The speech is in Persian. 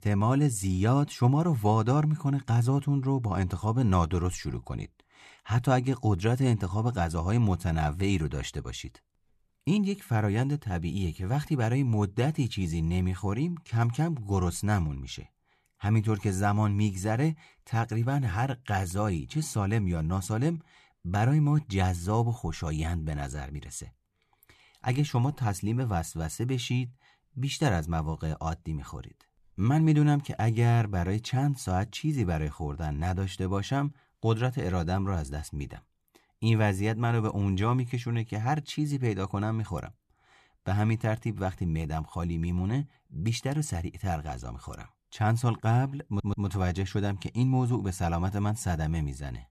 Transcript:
زیاد شما رو وادار میکنه غذاتون رو با انتخاب نادرست شروع کنید حتی اگه قدرت انتخاب غذاهای متنوعی رو داشته باشید این یک فرایند طبیعیه که وقتی برای مدتی چیزی نمیخوریم کم کم گرست نمون میشه. همینطور که زمان میگذره تقریبا هر غذایی چه سالم یا ناسالم برای ما جذاب و خوشایند به نظر میرسه. اگه شما تسلیم وسوسه بشید بیشتر از مواقع عادی میخورید. من میدونم که اگر برای چند ساعت چیزی برای خوردن نداشته باشم قدرت ارادم را از دست میدم. این وضعیت منو به اونجا میکشونه که هر چیزی پیدا کنم میخورم. به همین ترتیب وقتی معدم خالی میمونه بیشتر و سریعتر غذا میخورم. چند سال قبل متوجه شدم که این موضوع به سلامت من صدمه میزنه.